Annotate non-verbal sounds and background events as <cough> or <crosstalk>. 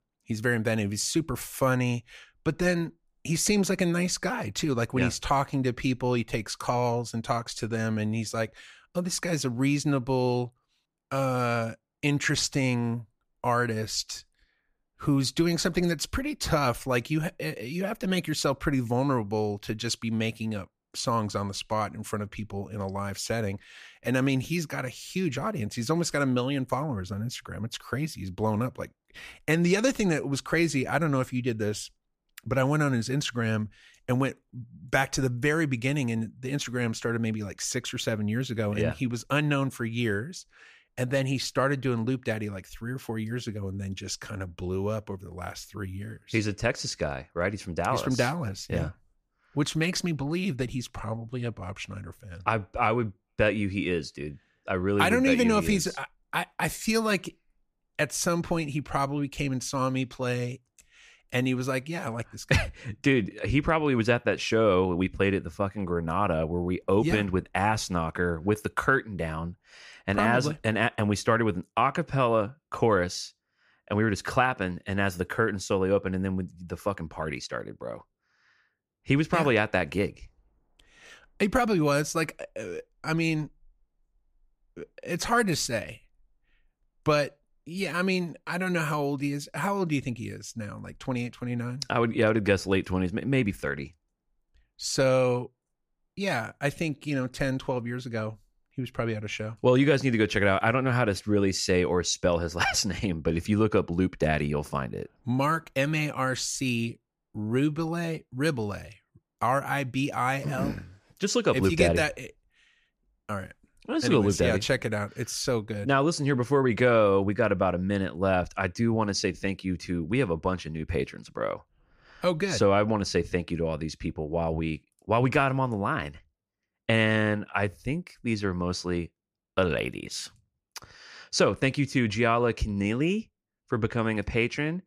He's very inventive. He's super funny. But then he seems like a nice guy too. Like when yeah. he's talking to people, he takes calls and talks to them and he's like, Oh, this guy's a reasonable, uh, interesting artist who's doing something that's pretty tough. Like you, ha- you have to make yourself pretty vulnerable to just be making up songs on the spot in front of people in a live setting. And I mean, he's got a huge audience. He's almost got a million followers on Instagram. It's crazy. He's blown up like. And the other thing that was crazy, I don't know if you did this but i went on his instagram and went back to the very beginning and the instagram started maybe like six or seven years ago and yeah. he was unknown for years and then he started doing loop daddy like three or four years ago and then just kind of blew up over the last three years he's a texas guy right he's from dallas he's from dallas yeah, yeah. which makes me believe that he's probably a bob schneider fan i, I would bet you he is dude i really i don't would bet even you know he if is. he's I, I feel like at some point he probably came and saw me play and he was like, "Yeah, I like this guy, <laughs> dude." He probably was at that show we played at the fucking Granada, where we opened yeah. with Ass Knocker with the curtain down, and probably. as and and we started with an acapella chorus, and we were just clapping, and as the curtain slowly opened, and then we, the fucking party started, bro. He was probably yeah. at that gig. He probably was like, I mean, it's hard to say, but. Yeah, I mean, I don't know how old he is. How old do you think he is now? Like 28, 29? I would, yeah, would guess late 20s, maybe 30. So, yeah, I think, you know, 10, 12 years ago, he was probably out of show. Well, you guys need to go check it out. I don't know how to really say or spell his last name, but if you look up Loop Daddy, you'll find it. Mark, M-A-R-C, Rubile, R-I-B-I-L. <sighs> Just look up if Loop you Daddy. Get that, it, all right. Anyways, yeah, check it out. It's so good. Now, listen here. Before we go, we got about a minute left. I do want to say thank you to we have a bunch of new patrons, bro. Oh, good. So I want to say thank you to all these people while we while we got them on the line. And I think these are mostly a ladies. So thank you to Giala Keneally for becoming a patron.